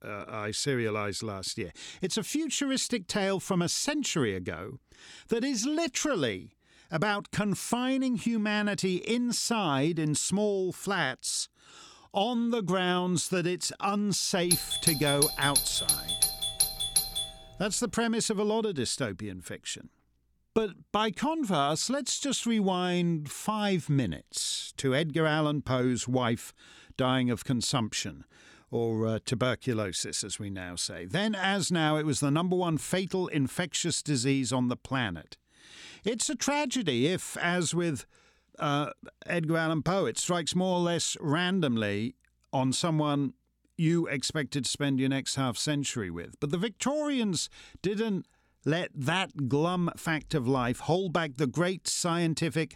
I serialized last year. It's a futuristic tale from a century ago that is literally about confining humanity inside in small flats. On the grounds that it's unsafe to go outside. That's the premise of a lot of dystopian fiction. But by converse, let's just rewind five minutes to Edgar Allan Poe's wife dying of consumption, or uh, tuberculosis as we now say. Then, as now, it was the number one fatal infectious disease on the planet. It's a tragedy if, as with uh, Edgar Allan Poe, it strikes more or less randomly on someone you expected to spend your next half century with. But the Victorians didn't let that glum fact of life hold back the great scientific,